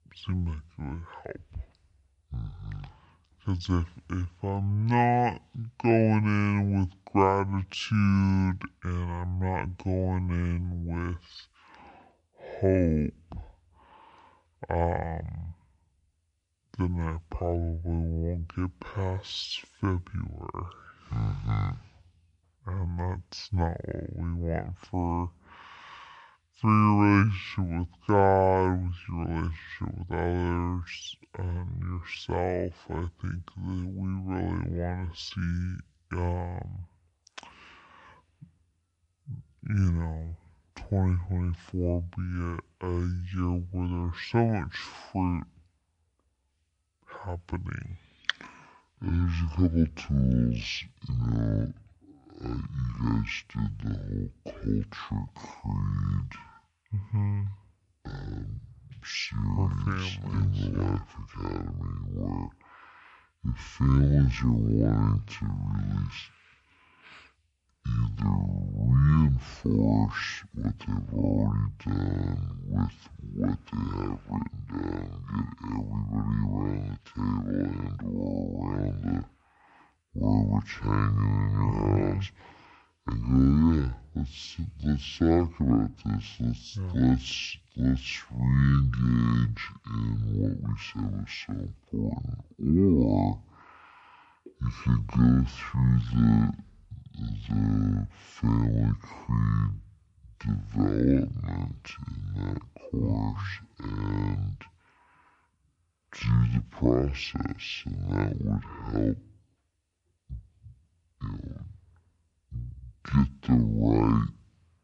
seems like it would help because mm-hmm. if if I'm not going in with gratitude and I'm not going in with hope, um, then I probably won't get past February, mm-hmm. and that's not what we want for for your relationship with God, with your relationship with others, and yourself. I think that we really want to see, um, you know, 2024 be a, a year where there's so much fruit happening. And there's a couple tools, you know. You guys did the whole culture creed mm-hmm. um, series families, in the yeah. Life Academy where if families are wanting to really either reinforce what they've already done with what they have written down, get everybody around the table and or around the, wherever it's hanging in your mm-hmm. house and go, yeah, let's, let's talk about this. Let's, yeah. let's, let's re-engage in what we said was so important. Or you could go through the, the family creed development in that course mm-hmm. and do the process, and that would help you know get the right